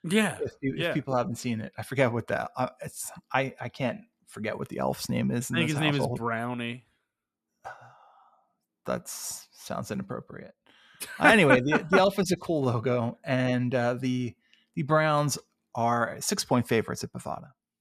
Yeah. If yeah. people haven't seen it, I forget what that. Uh, I, I can't forget what the Elf's name is. I think his house. name is Brownie. That sounds inappropriate. Uh, anyway, the the elf is a cool logo, and uh, the the Browns are six point favorites at Buffalo.